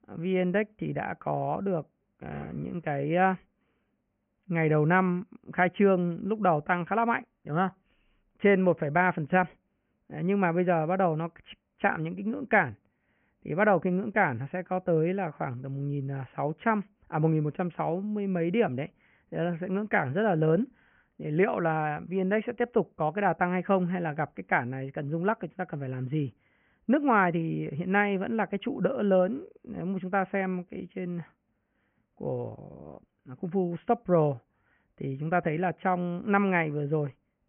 vn index thì đã có được à, những cái ngày đầu năm khai trương lúc đầu tăng khá là mạnh đúng không trên một ba nhưng mà bây giờ bắt đầu nó chạm những cái ngưỡng cản thì bắt đầu cái ngưỡng cản nó sẽ có tới là khoảng tầm một nghìn sáu trăm à một nghìn một trăm sáu mươi mấy điểm đấy thì nó sẽ ngưỡng cản rất là lớn để liệu là VNX sẽ tiếp tục có cái đà tăng hay không hay là gặp cái cản này cần rung lắc thì chúng ta cần phải làm gì nước ngoài thì hiện nay vẫn là cái trụ đỡ lớn nếu mà chúng ta xem cái trên của Công phu Stop Pro Thì chúng ta thấy là trong 5 ngày vừa rồi